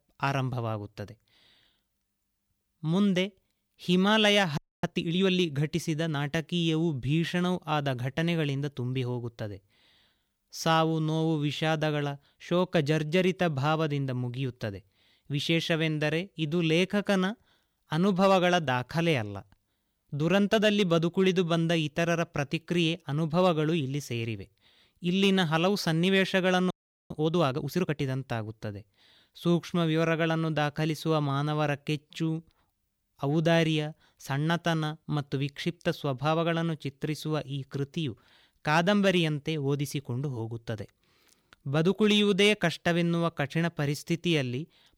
ಮುಂದೆ ಹಿಮಾಲಯ ಹತ್ತಿ ಇಳಿಯುವಲ್ಲಿ ಘಟಿಸಿದ ನಾಟಕೀಯವು ಭೀಷಣವೂ ಆದ ಘಟನೆಗಳಿಂದ ತುಂಬಿ ಹೋಗುತ್ತದೆ ಸಾವು ನೋವು ವಿಷಾದಗಳ ಶೋಕ ಜರ್ಜರಿತ ಭಾವದಿಂದ ಮುಗಿಯುತ್ತದೆ ವಿಶೇಷವೆಂದರೆ ಇದು ಲೇಖಕನ ಅನುಭವಗಳ ದಾಖಲೆಯಲ್ಲ ದುರಂತದಲ್ಲಿ ಬದುಕುಳಿದು ಬಂದ ಇತರರ ಪ್ರತಿಕ್ರಿಯೆ ಅನುಭವಗಳು ಇಲ್ಲಿ ಸೇರಿವೆ ಇಲ್ಲಿನ ಹಲವು ಸನ್ನಿವೇಶಗಳನ್ನು ಓದುವಾಗ ಉಸಿರು ಕಟ್ಟಿದಂತಾಗುತ್ತದೆ ಸೂಕ್ಷ್ಮ ವಿವರಗಳನ್ನು ದಾಖಲಿಸುವ ಮಾನವರ ಕೆಚ್ಚು ಔದಾರಿಯ ಸಣ್ಣತನ ಮತ್ತು ವಿಕ್ಷಿಪ್ತ ಸ್ವಭಾವಗಳನ್ನು ಚಿತ್ರಿಸುವ ಈ ಕೃತಿಯು ಕಾದಂಬರಿಯಂತೆ ಓದಿಸಿಕೊಂಡು ಹೋಗುತ್ತದೆ ಬದುಕುಳಿಯುವುದೇ ಕಷ್ಟವೆನ್ನುವ ಕಠಿಣ ಪರಿಸ್ಥಿತಿಯಲ್ಲಿ